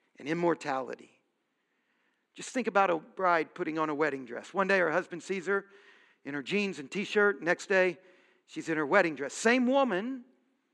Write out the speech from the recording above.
and immortality. Just think about a bride putting on a wedding dress. One day her husband sees her in her jeans and t shirt. Next day she's in her wedding dress. Same woman,